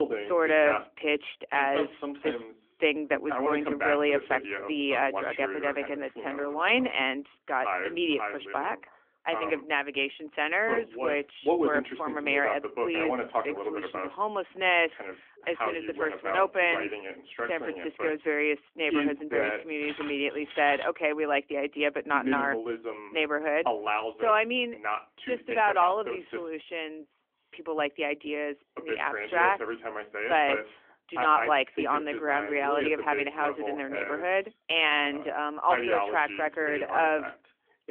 sort of pitched as this. Thing that was going to really affect the uh, drug epidemic and the Tenderloin and got immediate pushback. I think of navigation centers, which were former Mayor Ed Lee's big solution to homelessness. As soon as the first one opened, San Francisco's various neighborhoods and various communities immediately said, okay, we like the idea, but not in our neighborhood. So, I mean, just about all of these solutions, people like the ideas in the abstract, but. Do not like the -the on-the-ground reality of having to house it in their neighborhood. And um, also a track record of,